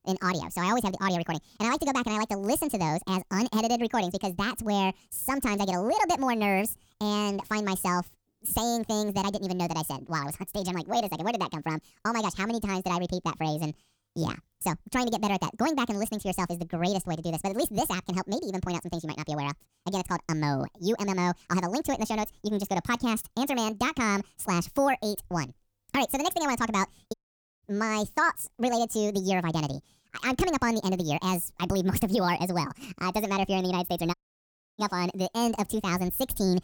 In audio. So I always have the audio recording. And I like to go back and I like to listen to those as unedited recordings because that's where sometimes I get a little bit more nerves and find myself saying things that I didn't even know that I said while I was on stage. I'm like, wait a second, where did that come from? Oh my gosh, how many times did I repeat that phrase? And yeah. So, trying to get better at that. Going back and listening to yourself is the greatest way to do this. But at least this app can help, maybe even point out some things you might not be aware of. Again, it's called AMO, U M M O. I'll have a link to it in the show notes. You can just go to slash 481. All right. So, the next thing I want to talk about my thoughts related to the year of identity. I'm coming up on the end of the year, as I believe most of you are as well. Uh, it doesn't matter if you're in the United States or not, coming up on the end of 2016.